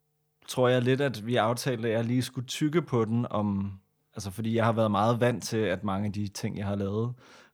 tror jeg lidt, at vi aftalte, at jeg lige skulle tykke på den, om altså fordi jeg har været meget vant til, at mange af de ting, jeg har lavet,